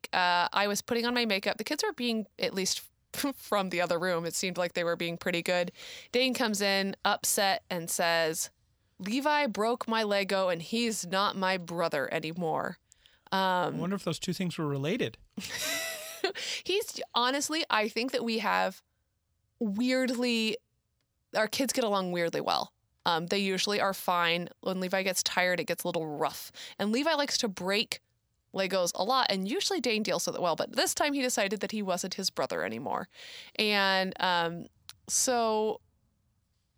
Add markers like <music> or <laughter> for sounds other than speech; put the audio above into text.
uh, I was putting on my makeup. The kids were being, at least from the other room, it seemed like they were being pretty good. Dane comes in upset and says, Levi broke my Lego, and he's not my brother anymore. I wonder if those two things were related. <laughs> He's honestly, I think that we have weirdly, our kids get along weirdly well. Um, they usually are fine. When Levi gets tired, it gets a little rough. And Levi likes to break Legos a lot, and usually Dane deals with it well. But this time he decided that he wasn't his brother anymore. And um, so